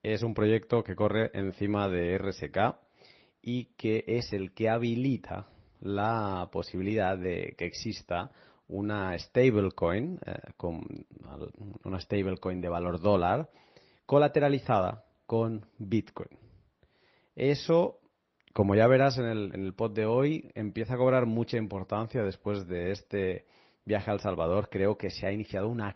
es un proyecto que corre encima de RSK y que es el que habilita la posibilidad de que exista una stablecoin, eh, una stablecoin de valor dólar colateralizada con Bitcoin. Eso, como ya verás en el, en el pod de hoy, empieza a cobrar mucha importancia después de este viaje a El Salvador. Creo que se ha iniciado una